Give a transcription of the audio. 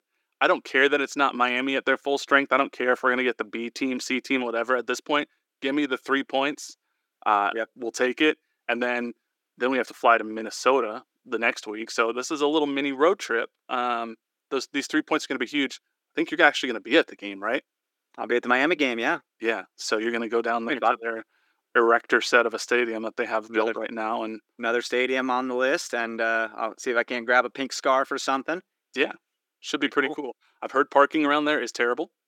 I don't care that it's not Miami at their full strength. I don't care if we're going to get the B team, C team, whatever. At this point, give me the three points. Uh, yep. We'll take it. And then, then we have to fly to Minnesota the next week. So this is a little mini road trip. Um, those these three points are going to be huge. I think you're actually going to be at the game, right? I'll be at the Miami game, yeah. Yeah, so you're going to go down I mean, the, to their Erector set of a stadium that they have built right in. now, and another stadium on the list. And uh, I'll see if I can grab a pink scarf or something. Yeah, should be pretty cool. cool. I've heard parking around there is terrible.